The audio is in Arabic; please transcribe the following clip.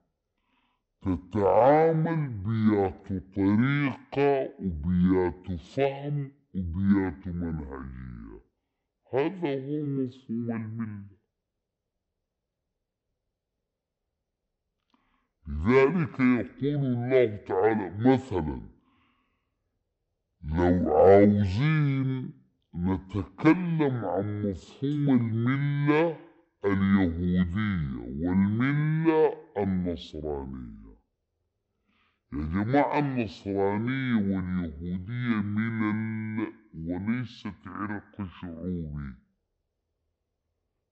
تتعامل بيات طريقه وبيات فهم وبيات منهجيه هذا هو مفهوم المله لذلك يقول الله تعالى مثلا لو عاوزين نتكلم عن مفهوم المله اليهوديه والمله النصرانيه. يا جماعه النصرانيه واليهوديه ملل وليست عرق شعوبي.